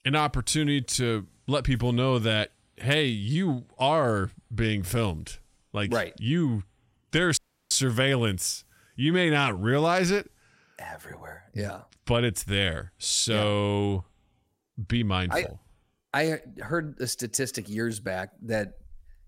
an opportunity to let people know that hey you are being filmed like right you there's surveillance you may not realize it everywhere. Yeah. But it's there. So yeah. be mindful. I, I heard a statistic years back that